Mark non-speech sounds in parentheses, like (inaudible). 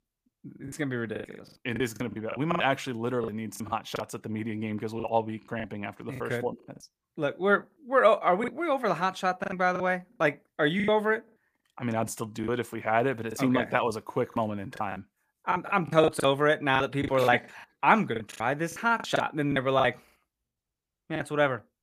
It's gonna be ridiculous. It is gonna be bad. We might actually literally need some hot shots at the media game because we'll all be cramping after the it first could. four minutes. Look, we're we're are we we over the hot shot thing? By the way, like, are you over it? I mean, I'd still do it if we had it, but it seemed okay. like that was a quick moment in time. I'm I'm totes over it now that people are like, (laughs) I'm gonna try this hot shot, and then they were like. Yeah, it's whatever